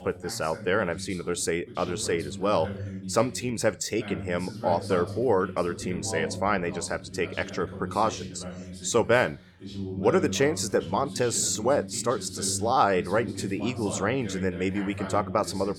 put this out there, and I've seen others say others say it as well. Some teams have taken him off their board. Other teams say it's fine, they just have to take extra precautions. So, Ben, what are the chances that Montez sweat starts to slide right into the Eagles range? And then maybe we can talk about some other